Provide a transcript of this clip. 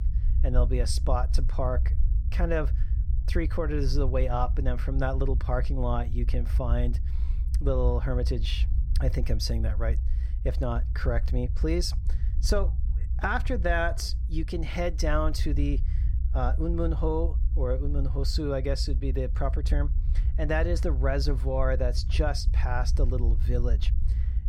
and there'll be a spot to park kind of three quarters of the way up and then from that little parking lot you can find little hermitage i think i'm saying that right if not correct me please so after that, you can head down to the uh, Unmunho or Unmunhosu, I guess would be the proper term, and that is the reservoir that's just past a little village.